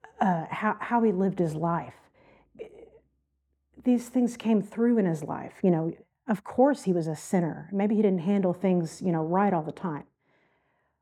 how, how he lived his life. These things came through in his life, you know? of course he was a sinner maybe he didn't handle things you know right all the time